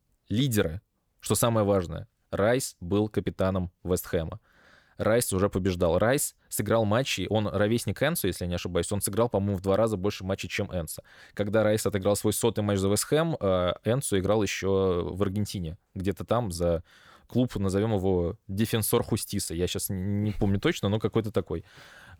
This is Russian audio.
Лидеры, что самое важное, Райс был капитаном Вестхэма Райс уже побеждал, Райс сыграл матчи, он ровесник Энсу, если я не ошибаюсь Он сыграл, по-моему, в два раза больше матчей, чем Энса Когда Райс отыграл свой сотый матч за Вестхэм, Энсу играл еще в Аргентине Где-то там за клуб, назовем его Дефенсор Хустиса, я сейчас не помню точно, но какой-то такой